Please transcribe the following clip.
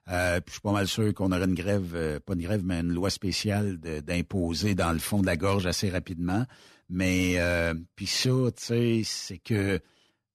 je suis pas mal sûr qu'on aurait une grève, euh, pas une grève, mais une loi spéciale de, d'imposer dans le fond de la gorge assez rapidement. Mais euh, puis ça, tu sais, c'est que